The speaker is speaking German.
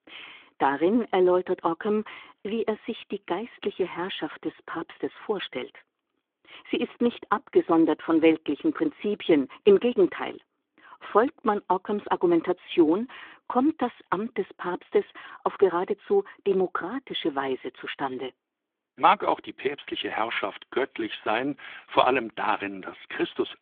Darin erläutert Ockham, wie er sich die geistliche Herrschaft des Papstes vorstellt. Sie ist nicht abgesondert von weltlichen Prinzipien, im Gegenteil. Folgt man Ockhams Argumentation, kommt das Amt des Papstes auf geradezu demokratische Weise zustande. Mag auch die päpstliche Herrschaft göttlich sein, vor allem darin, dass Christus